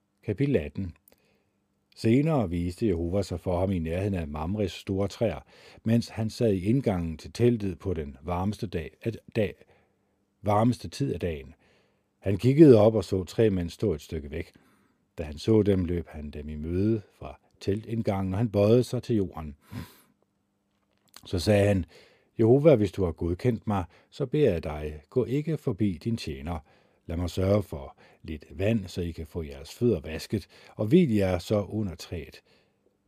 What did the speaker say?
Kapitel 18 Senere viste Jehova sig for ham i nærheden af Mamres store træer, mens han sad i indgangen til teltet på den varmeste, dag, dag, varmeste tid af dagen. Han kiggede op og så tre mænd stå et stykke væk. Da han så dem, løb han dem i møde fra teltindgangen, og han bøjede sig til jorden. Så sagde han, Jehova, hvis du har godkendt mig, så beder jeg dig, gå ikke forbi din tjener. Lad mig sørge for lidt vand, så I kan få jeres fødder vasket, og vil jer så under træet.